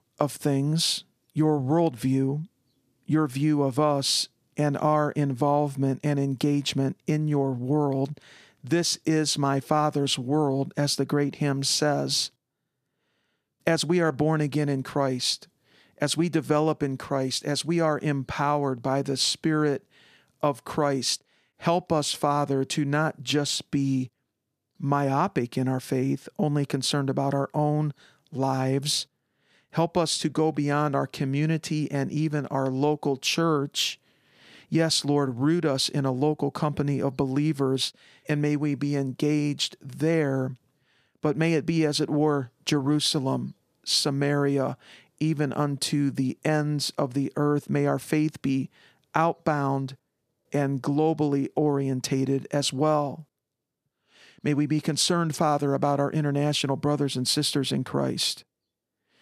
of things, your worldview, your view of us and our involvement and engagement in your world. This is my Father's world, as the great hymn says. As we are born again in Christ, as we develop in Christ, as we are empowered by the Spirit of Christ, help us, Father, to not just be myopic in our faith, only concerned about our own lives. Help us to go beyond our community and even our local church. Yes, Lord, root us in a local company of believers and may we be engaged there, but may it be as it were Jerusalem. Samaria even unto the ends of the earth may our faith be outbound and globally orientated as well. May we be concerned father about our international brothers and sisters in Christ.